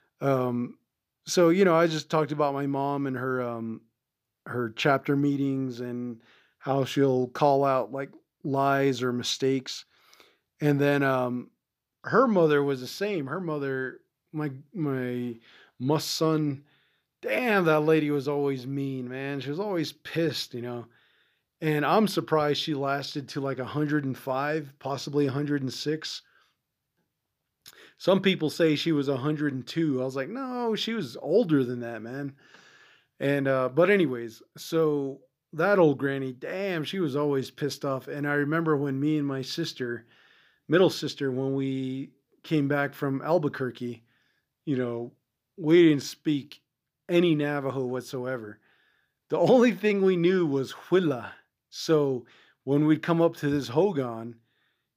Um, so, you know, I just talked about my mom and her, um, her chapter meetings and how she'll call out like lies or mistakes. And then, um, her mother was the same. Her mother, my, my must son, damn, that lady was always mean, man. She was always pissed, you know? And I'm surprised she lasted to like 105, possibly 106. Some people say she was 102. I was like, no, she was older than that, man. And uh, but anyways, so that old granny, damn, she was always pissed off. And I remember when me and my sister, middle sister, when we came back from Albuquerque, you know, we didn't speak any Navajo whatsoever. The only thing we knew was Huila so when we'd come up to this hogan